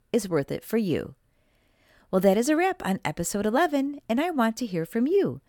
is worth it for you. Well, that is a wrap on episode 11, and I want to hear from you.